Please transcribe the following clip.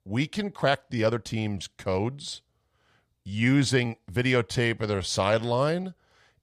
we can crack the other team's codes using videotape of their sideline.